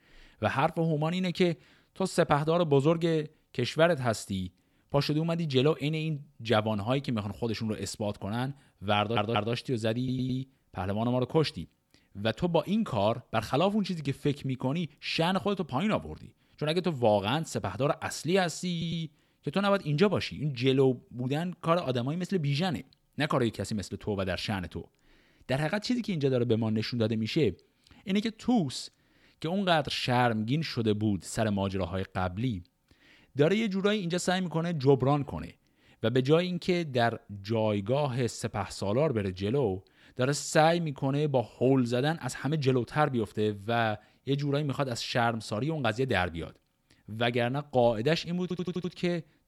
و حرف هومان اینه که تو سپهدار بزرگ کشورت هستی پاشده اومدی جلو این این جوانهایی که میخوان خودشون رو اثبات کنن ورداشتی و زدی پهلوان ما رو کشتی و تو با این کار برخلاف اون چیزی که فکر میکنی خودت خودتو پایین آوردی چون اگه تو واقعا سپهدار اصلی هستی که تو نباید اینجا باشی این جلو بودن کار آدمایی مثل بیژنه نه کار کسی مثل تو و در شن تو در حقیقت چیزی که اینجا داره به ما نشون داده میشه اینه که توس که اونقدر شرمگین شده بود سر ماجراهای قبلی داره یه جورایی اینجا سعی میکنه جبران کنه و به جای اینکه در جایگاه سپه سالار بره جلو داره سعی میکنه با هول زدن از همه جلوتر بیفته و یه جورایی میخواد از شرمساری اون قضیه در بیاد وگرنه قاعدش این بود